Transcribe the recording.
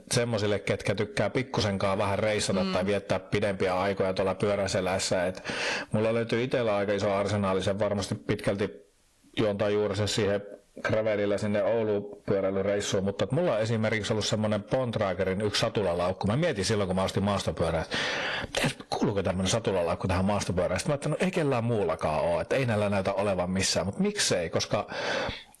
semmoisille, ketkä tykkää pikkusenkaan vähän reissata mm. tai viettää pidempiä aikoja tuolla pyöräselässä. Et mulla löytyy itsellä aika iso arsenaali, se varmasti pitkälti juontaa juuri siihen Ravelillä sinne Oulu pyöräilyreissuun, mutta että mulla on esimerkiksi ollut semmoinen Pontragerin yksi satulalaukku. Mä mietin silloin, kun mä ostin maastopyörää, että kuuluuko tämmöinen satulalaukku tähän maastopyörään? mutta mä ajattelin, että no ei kellään muullakaan ole, että ei näillä näytä olevan missään, mutta miksei, koska